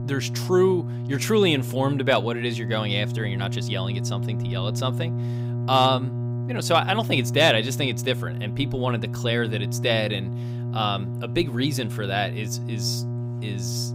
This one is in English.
there's true you're truly informed about what it is you're going after and you're not just yelling at something to yell at something. Um you know, so I don't think it's dead. I just think it's different, and people want to declare that it's dead. And um, a big reason for that is, is, is